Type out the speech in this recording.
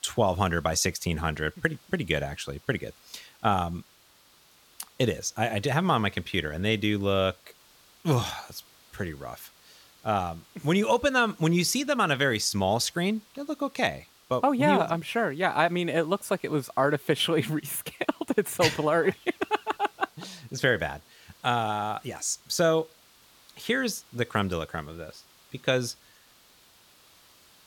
by 1600, pretty pretty good actually, pretty good. Um, it is. I, I have them on my computer and they do look. That's pretty rough. Um, when you open them, when you see them on a very small screen, they look okay. But oh yeah, you, I'm sure. Yeah. I mean it looks like it was artificially rescaled. It's so blurry. it's very bad. Uh, yes. So here's the crumb de la crumb of this. Because